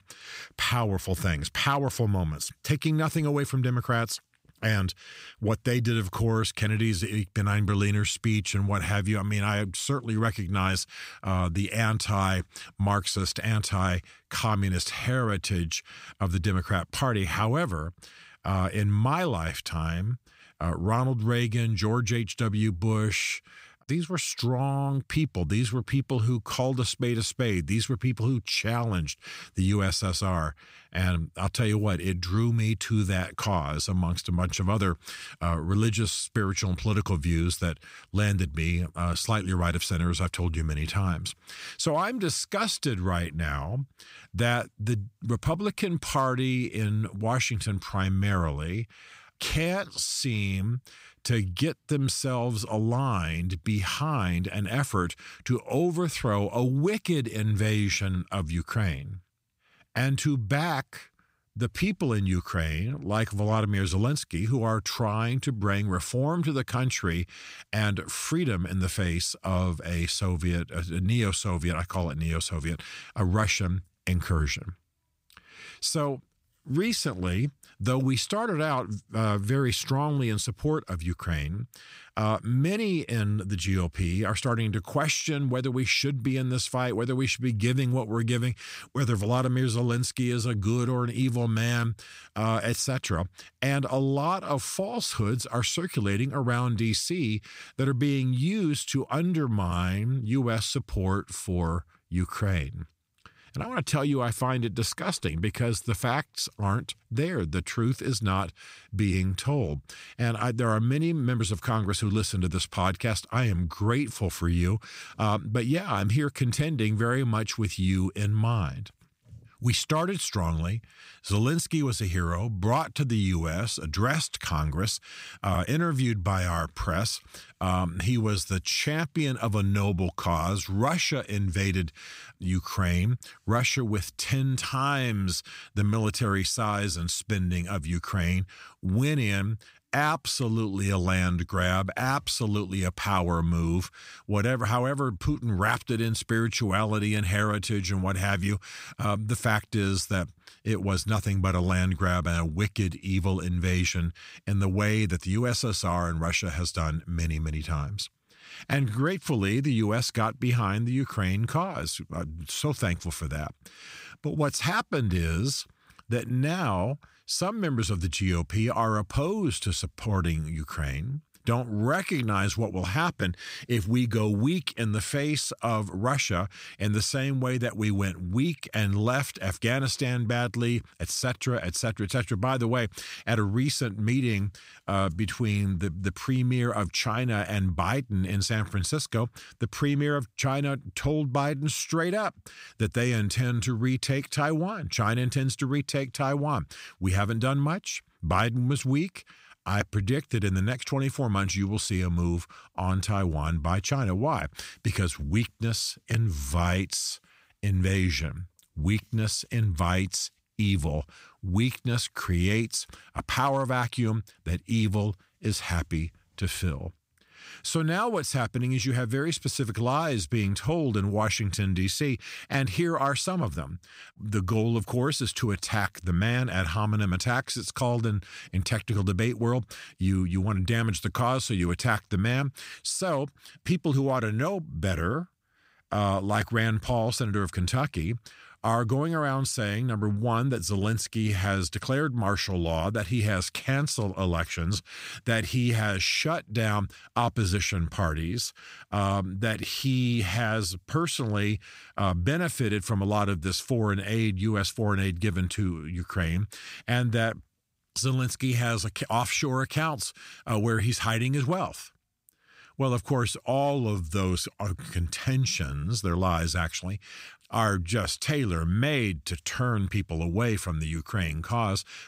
powerful things, powerful moments. taking nothing away from democrats. And what they did, of course, Kennedy's benign Berliner speech and what have you. I mean, I certainly recognize uh, the anti Marxist, anti communist heritage of the Democrat Party. However, uh, in my lifetime, uh, Ronald Reagan, George H.W. Bush, these were strong people. These were people who called a spade a spade. These were people who challenged the USSR. And I'll tell you what, it drew me to that cause amongst a bunch of other uh, religious, spiritual, and political views that landed me uh, slightly right of center, as I've told you many times. So I'm disgusted right now that the Republican Party in Washington primarily can't seem to get themselves aligned behind an effort to overthrow a wicked invasion of Ukraine and to back the people in Ukraine like Volodymyr Zelensky who are trying to bring reform to the country and freedom in the face of a soviet a neo-soviet I call it neo-soviet a russian incursion so Recently, though we started out uh, very strongly in support of Ukraine, uh, many in the GOP are starting to question whether we should be in this fight, whether we should be giving what we're giving, whether Vladimir Zelensky is a good or an evil man, uh, etc. And a lot of falsehoods are circulating around DC that are being used to undermine U.S. support for Ukraine. And I want to tell you, I find it disgusting because the facts aren't there. The truth is not being told. And I, there are many members of Congress who listen to this podcast. I am grateful for you. Uh, but yeah, I'm here contending very much with you in mind. We started strongly. Zelensky was a hero, brought to the US, addressed Congress, uh, interviewed by our press. Um, he was the champion of a noble cause. Russia invaded Ukraine. Russia, with 10 times the military size and spending of Ukraine, went in. Absolutely a land grab, absolutely a power move, whatever, however, Putin wrapped it in spirituality and heritage and what have you. Uh, the fact is that it was nothing but a land grab and a wicked, evil invasion in the way that the USSR and Russia has done many, many times. And gratefully, the US got behind the Ukraine cause. I'm so thankful for that. But what's happened is that now, some members of the GOP are opposed to supporting Ukraine don't recognize what will happen if we go weak in the face of Russia in the same way that we went weak and left Afghanistan badly, etc., etc., etc. By the way, at a recent meeting uh, between the, the premier of China and Biden in San Francisco, the premier of China told Biden straight up that they intend to retake Taiwan. China intends to retake Taiwan. We haven't done much. Biden was weak. I predict that in the next 24 months, you will see a move on Taiwan by China. Why? Because weakness invites invasion, weakness invites evil, weakness creates a power vacuum that evil is happy to fill. So now, what's happening is you have very specific lies being told in Washington D.C. And here are some of them. The goal, of course, is to attack the man ad hominem attacks. It's called in in technical debate world. You you want to damage the cause, so you attack the man. So people who ought to know better, uh, like Rand Paul, senator of Kentucky. Are going around saying, number one, that Zelensky has declared martial law, that he has canceled elections, that he has shut down opposition parties, um, that he has personally uh, benefited from a lot of this foreign aid, U.S. foreign aid given to Ukraine, and that Zelensky has offshore accounts uh, where he's hiding his wealth. Well, of course, all of those are contentions, their lies actually, are just tailor made to turn people away from the Ukraine cause.